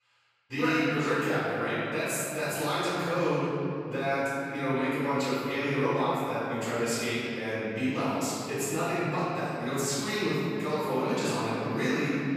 The right. Berserk cabinet, right? That's that's lines of code that you know make a bunch of alien robots that you try to escape and beat levels. It's nothing but that. You know, it's a screen with colorful images on it, but really,